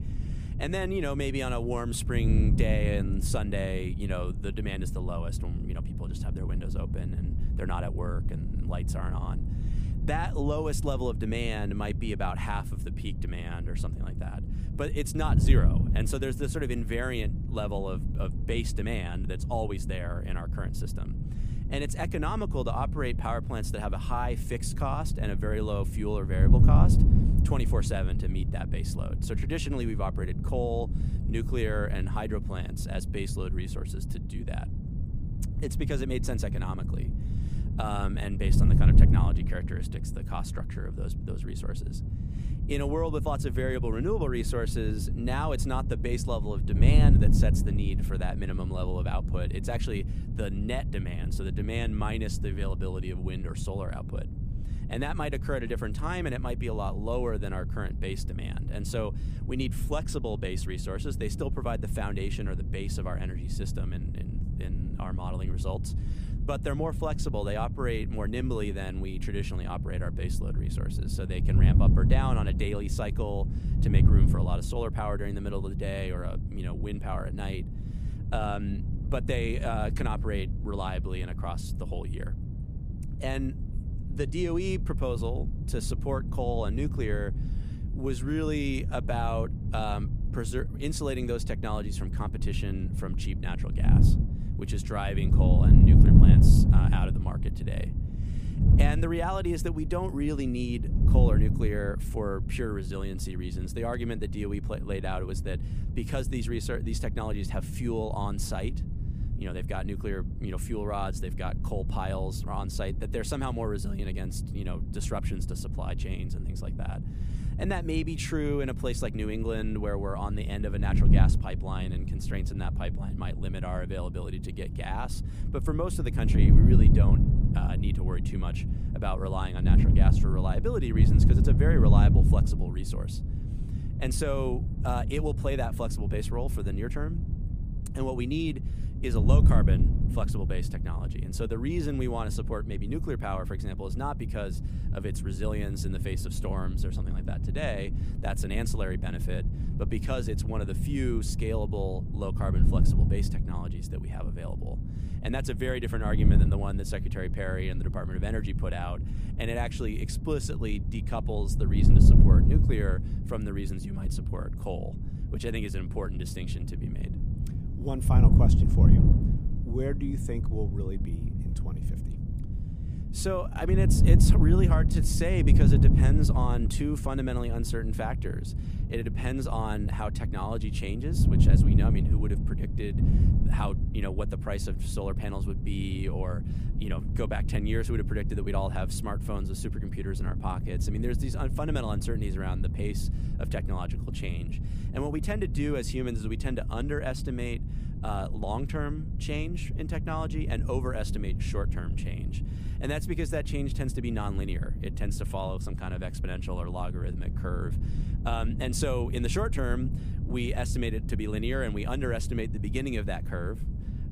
And then, you know, maybe on a warm spring day and Sunday, you know, the demand is the lowest when, you know, people just have their windows open and they're not at work and lights aren't on. That lowest level of demand might be about half of the peak demand or something like that. But it's not zero. And so there's this sort of invariant level of, of base demand that's always there in our current system. And it's economical to operate power plants that have a high fixed cost and a very low fuel or variable cost 24/ 7 to meet that base load. So traditionally we've operated coal, nuclear and hydro plants as baseload resources to do that. It's because it made sense economically. Um, and based on the kind of technology characteristics, the cost structure of those those resources, in a world with lots of variable renewable resources, now it's not the base level of demand that sets the need for that minimum level of output. It's actually the net demand, so the demand minus the availability of wind or solar output. And that might occur at a different time, and it might be a lot lower than our current base demand and so we need flexible base resources they still provide the foundation or the base of our energy system in, in in our modeling results but they're more flexible they operate more nimbly than we traditionally operate our base load resources so they can ramp up or down on a daily cycle to make room for a lot of solar power during the middle of the day or a you know wind power at night um, but they uh, can operate reliably and across the whole year and the DOE proposal to support coal and nuclear was really about um, preser- insulating those technologies from competition from cheap natural gas, which is driving coal and nuclear plants uh, out of the market today. And the reality is that we don't really need coal or nuclear for pure resiliency reasons. The argument that DOE pl- laid out was that because these, research- these technologies have fuel on site, you know they've got nuclear you know, fuel rods they've got coal piles on site that they're somehow more resilient against you know disruptions to supply chains and things like that and that may be true in a place like new england where we're on the end of a natural gas pipeline and constraints in that pipeline might limit our availability to get gas but for most of the country we really don't uh, need to worry too much about relying on natural gas for reliability reasons because it's a very reliable flexible resource and so uh, it will play that flexible base role for the near term and what we need is a low carbon flexible base technology and so the reason we want to support maybe nuclear power for example is not because of its resilience in the face of storms or something like that today that's an ancillary benefit but because it's one of the few scalable low carbon flexible base technologies that we have available and that's a very different argument than the one that secretary perry and the department of energy put out and it actually explicitly decouples the reason to support nuclear from the reasons you might support coal which i think is an important distinction to be made one final question for you. Where do you think we'll really be in 2050? So I mean, it's, it's really hard to say because it depends on two fundamentally uncertain factors. It depends on how technology changes, which, as we know, I mean, who would have predicted how you know what the price of solar panels would be, or you know, go back ten years, who would have predicted that we'd all have smartphones with supercomputers in our pockets? I mean, there's these un- fundamental uncertainties around the pace of technological change, and what we tend to do as humans is we tend to underestimate. Uh, long term change in technology and overestimate short term change. And that's because that change tends to be nonlinear. It tends to follow some kind of exponential or logarithmic curve. Um, and so in the short term, we estimate it to be linear and we underestimate the beginning of that curve.